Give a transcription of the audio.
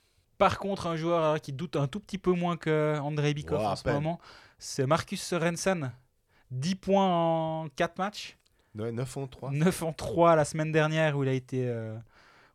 Par contre, un joueur qui doute un tout petit peu moins que wow, ce moment c'est Marcus Sorensen. 10 points en 4 matchs. Ouais, 9 en 3. 9 en 3, 3 la semaine dernière où il a été,